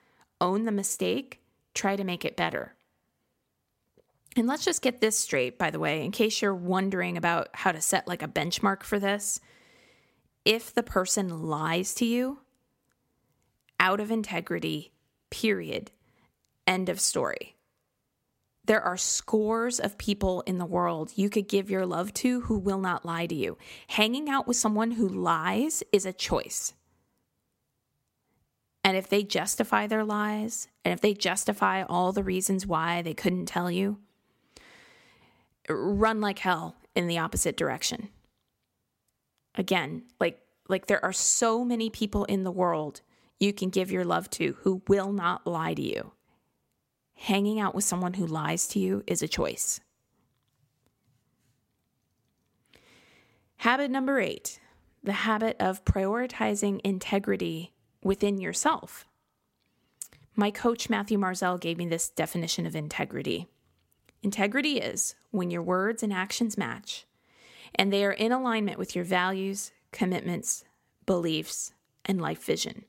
own the mistake, try to make it better. And let's just get this straight, by the way, in case you're wondering about how to set like a benchmark for this. If the person lies to you, out of integrity, period, end of story. There are scores of people in the world you could give your love to who will not lie to you. Hanging out with someone who lies is a choice. And if they justify their lies, and if they justify all the reasons why they couldn't tell you, Run like hell in the opposite direction. Again, like like there are so many people in the world you can give your love to who will not lie to you. Hanging out with someone who lies to you is a choice. Habit number eight, the habit of prioritizing integrity within yourself. My coach Matthew Marzell gave me this definition of integrity. Integrity is when your words and actions match and they are in alignment with your values, commitments, beliefs, and life vision.